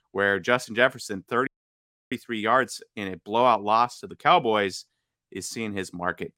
where justin jefferson 33 yards in a blowout loss to the cowboys is seeing his market